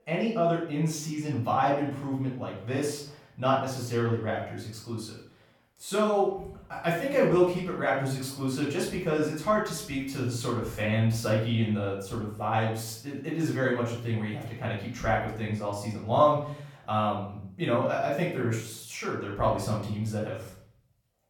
any other in-season vibe improvement like this? Not necessarily Raptors exclusive. So I think I will keep it Raptors exclusive just because it's hard to speak to the sort of fan psyche and the sort of vibes. It is very much a thing where you have to kind of keep track of things all season long. Um, you know, I think there's sure there are probably some teams that have